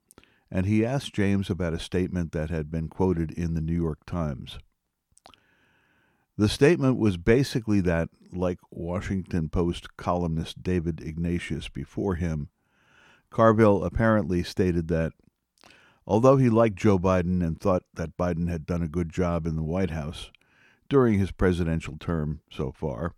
and he asked James about a statement that had been quoted in the New York Times. The statement was basically that, like Washington Post columnist David Ignatius before him, Carville apparently stated that. Although he liked Joe Biden and thought that Biden had done a good job in the White House during his presidential term so far,